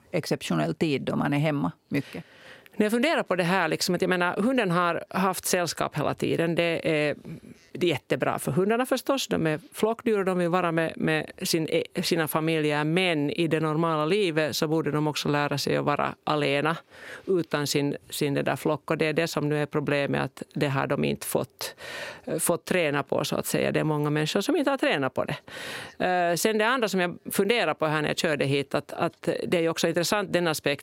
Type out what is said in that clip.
exceptionell tid? Då man är hemma mycket? När jag funderar på det här, liksom att jag menar, Hunden har haft sällskap hela tiden. Det är jättebra för hundarna. Förstås. De är flockdjur och vill vara med, med sin, sina familjer. Men i det normala livet så borde de också lära sig att vara alena utan sin, sin det där flock. Och det är det som nu är problemet. att Det har de inte fått, fått träna på. Så att säga. det är Många människor som inte har tränat på det. Sen det andra som jag funderar på här när jag körde hit. Att, att det är också intressant den